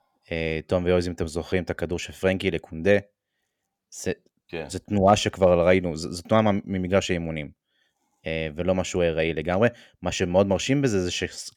תום ויוז, אם אתם זוכרים, את הכדור של פרנקי לקונדה, זה, yeah. זה תנועה שכבר ראינו, זה תנועה ממגרש האימונים, ולא משהו אראי לגמרי, מה שמאוד מרשים בזה זה